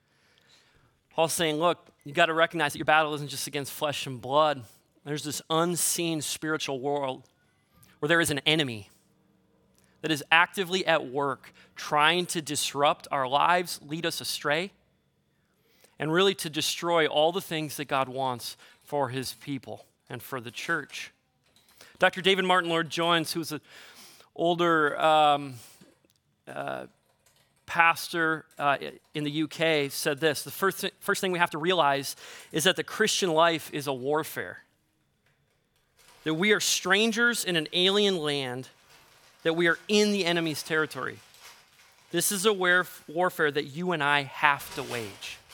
Paul's saying, Look, you've got to recognize that your battle isn't just against flesh and blood. There's this unseen spiritual world where there is an enemy that is actively at work trying to disrupt our lives, lead us astray. And really, to destroy all the things that God wants for his people and for the church. Dr. David Martin Lord Jones, who's an older um, uh, pastor uh, in the UK, said this The first, th- first thing we have to realize is that the Christian life is a warfare, that we are strangers in an alien land, that we are in the enemy's territory. This is a war- warfare that you and I have to wage.